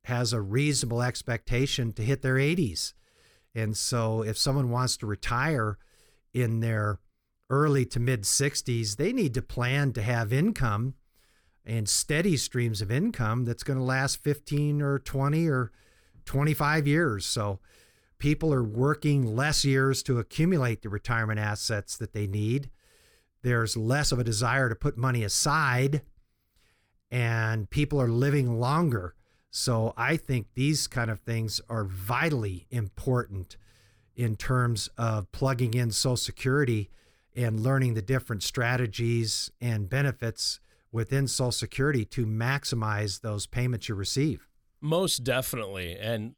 has a reasonable expectation to hit their 80s and so, if someone wants to retire in their early to mid 60s, they need to plan to have income and steady streams of income that's going to last 15 or 20 or 25 years. So, people are working less years to accumulate the retirement assets that they need. There's less of a desire to put money aside, and people are living longer. So I think these kind of things are vitally important in terms of plugging in social security and learning the different strategies and benefits within social security to maximize those payments you receive. Most definitely and